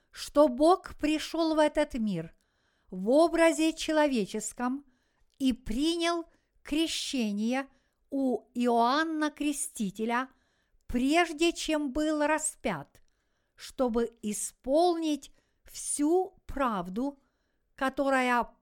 что Бог пришел в этот мир в образе человеческом и принял крещение у Иоанна Крестителя – прежде чем был распят, чтобы исполнить всю правду, которая